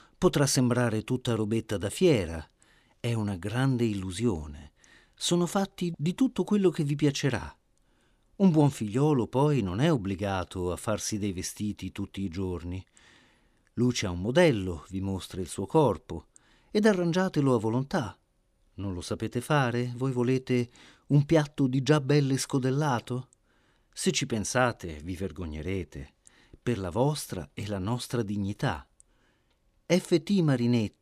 potrà sembrare tutta robetta da fiera. È una grande illusione. Sono fatti di tutto quello che vi piacerà. Un buon figliolo, poi, non è obbligato a farsi dei vestiti tutti i giorni. Lucia un modello vi mostra il suo corpo ed arrangiatelo a volontà. Non lo sapete fare? Voi volete un piatto di già belle scodellato? Se ci pensate vi vergognerete, per la vostra e la nostra dignità. F.T.